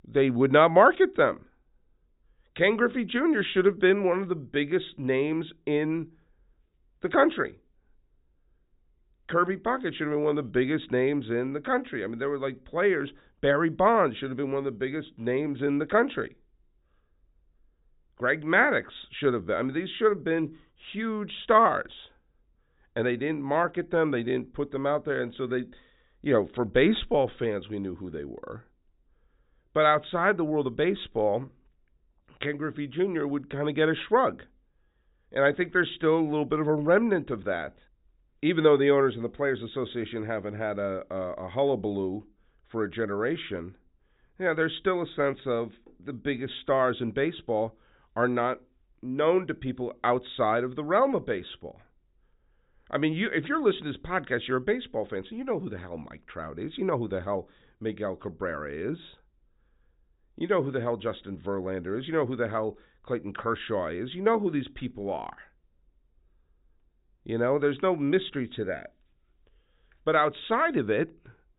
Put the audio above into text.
they would not market them ken griffey jr should have been one of the biggest names in the country kirby puckett should have been one of the biggest names in the country i mean there were like players barry bond should have been one of the biggest names in the country Greg Maddox should have been. I mean, these should have been huge stars. And they didn't market them, they didn't put them out there. And so they, you know, for baseball fans, we knew who they were. But outside the world of baseball, Ken Griffey Jr. would kind of get a shrug. And I think there's still a little bit of a remnant of that. Even though the owners of the Players Association haven't had a, a a hullabaloo for a generation, yeah, there's still a sense of the biggest stars in baseball are not known to people outside of the realm of baseball. I mean you if you're listening to this podcast you're a baseball fan so you know who the hell Mike Trout is, you know who the hell Miguel Cabrera is. You know who the hell Justin Verlander is, you know who the hell Clayton Kershaw is. You know who these people are. You know there's no mystery to that. But outside of it,